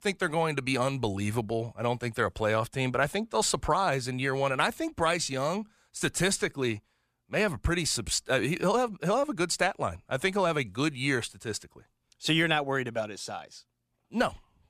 think they're going to be unbelievable. I don't think they're a playoff team, but I think they'll surprise in year one. and I think Bryce young statistically may have a pretty subst- he'll have he'll have a good stat line. I think he'll have a good year statistically. So you're not worried about his size. No,